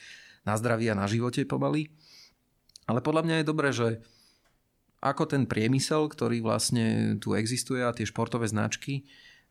na zdraví a na živote pomaly. Ale podľa mňa je dobré, že ako ten priemysel, ktorý vlastne tu existuje a tie športové značky,